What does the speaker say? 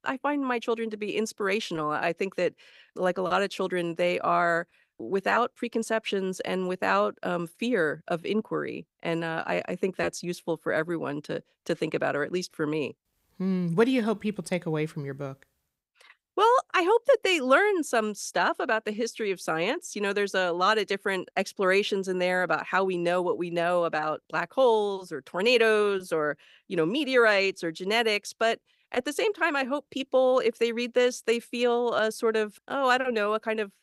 I find my children to be inspirational. I think that, like a lot of children, they are without preconceptions and without um, fear of inquiry, and uh, I, I think that's useful for everyone to to think about, or at least for me. Hmm. What do you hope people take away from your book? Well, I hope that they learn some stuff about the history of science. You know, there's a lot of different explorations in there about how we know what we know about black holes or tornadoes or you know meteorites or genetics, but at the same time, I hope people, if they read this, they feel a sort of, oh, I don't know, a kind of,